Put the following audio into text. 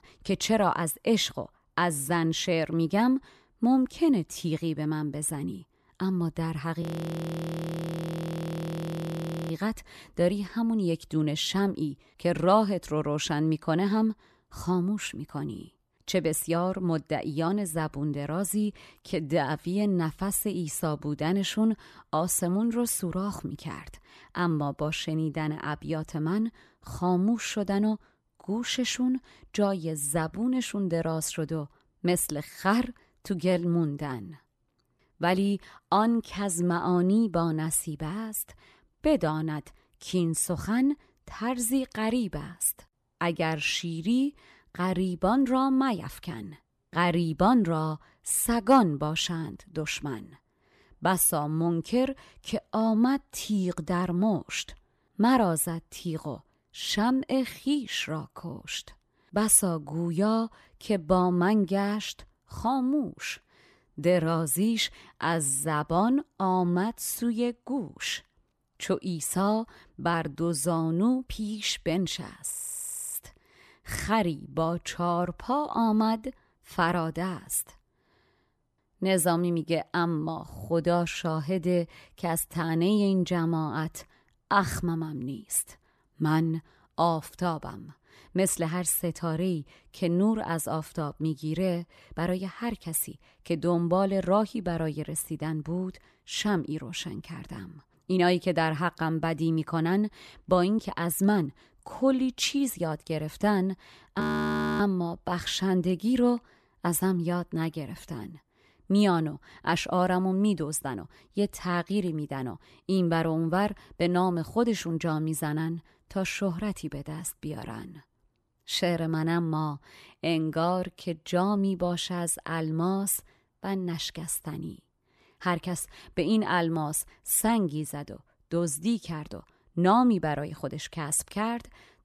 که چرا از عشق و از زن شعر میگم ممکنه تیغی به من بزنی اما در حقیقت داری همون یک دونه شمعی که راهت رو روشن میکنه هم خاموش میکنی چه بسیار مدعیان زبون درازی که دعوی نفس عیسی بودنشون آسمون رو سوراخ میکرد اما با شنیدن ابیات من خاموش شدن و گوششون جای زبونشون دراز شد و مثل خر تو گل موندن ولی آن که معانی با نصیب است بداند کین سخن طرزی غریب است اگر شیری غریبان را میفکن غریبان را سگان باشند دشمن بسا منکر که آمد تیغ در مشت مرازد تیغ و شمع خیش را کشت بسا گویا که با من گشت خاموش درازیش از زبان آمد سوی گوش چو عیسی بر دو زانو پیش بنشست خری با چارپا پا آمد فراده است نظامی میگه اما خدا شاهده که از تنه این جماعت اخممم نیست من آفتابم مثل هر ستاره‌ای که نور از آفتاب میگیره برای هر کسی که دنبال راهی برای رسیدن بود شمعی روشن کردم اینایی که در حقم بدی میکنن با اینکه از من کلی چیز یاد گرفتن اما بخشندگی رو ازم یاد نگرفتن میان و اشعارم و میدوزدن و یه تغییری میدن و این بر اونور به نام خودشون جا میزنن تا شهرتی به دست بیارن شعر من اما انگار که جامی باش از الماس و نشکستنی هر کس به این الماس سنگی زد و دزدی کرد و نامی برای خودش کسب کرد